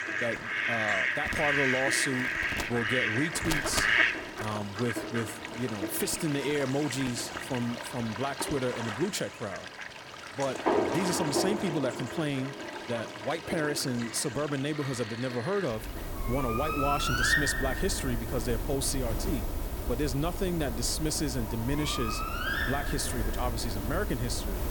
that uh, that part of the lawsuit will get retweets um, with with you know fist in the air emojis from from Black Twitter and the blue check crowd. But these are some of the same people that complain that white parents in suburban neighborhoods that they have never heard of. Want to whitewash and dismiss black history because they oppose CRT. But there's nothing that dismisses and diminishes black history, which obviously is American history,